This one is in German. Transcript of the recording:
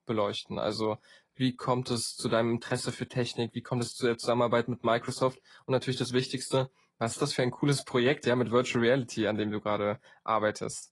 beleuchten. Also wie kommt es zu deinem Interesse für Technik? Wie kommt es zu der Zusammenarbeit mit Microsoft? Und natürlich das Wichtigste, was ist das für ein cooles Projekt? Ja, mit Virtual Reality, an dem du gerade arbeitest.